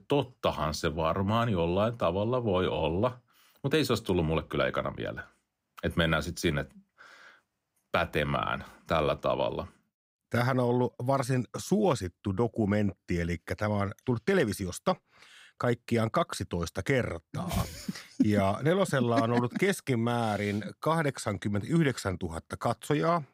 tottahan se varmaan jollain tavalla voi olla, mutta ei se olisi tullut mulle kyllä ikana mieleen, että mennään sitten sinne pätemään tällä tavalla. Tähän on ollut varsin suosittu dokumentti, eli tämä on tullut televisiosta kaikkiaan 12 kertaa. <tos-> Ja nelosella on ollut keskimäärin 89 000 katsojaa